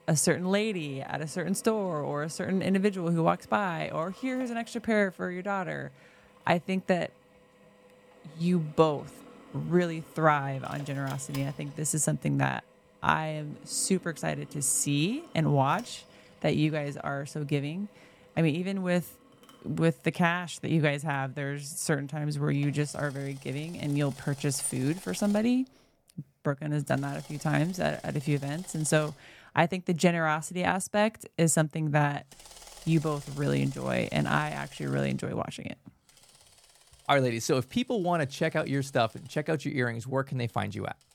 a certain lady at a certain store or a certain individual who walks by or here's an extra pair for your daughter i think that you both really thrive on generosity i think this is something that i am super excited to see and watch that you guys are so giving i mean even with with the cash that you guys have there's certain times where you just are very giving and you'll purchase food for somebody Brooklyn has done that a few times at, at a few events. And so I think the generosity aspect is something that you both really enjoy. And I actually really enjoy watching it. All right, ladies. So if people want to check out your stuff and check out your earrings, where can they find you at?